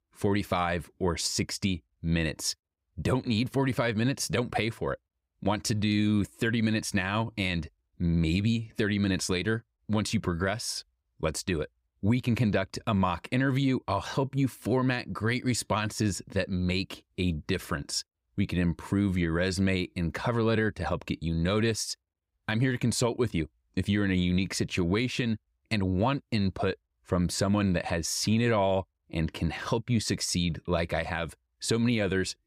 45, or 60 minutes. Don't need 45 minutes. Don't pay for it. Want to do 30 minutes now and maybe 30 minutes later? Once you progress, let's do it. We can conduct a mock interview. I'll help you format great responses that make a difference. We can improve your resume and cover letter to help get you noticed. I'm here to consult with you. If you're in a unique situation and want input from someone that has seen it all and can help you succeed, like I have so many others,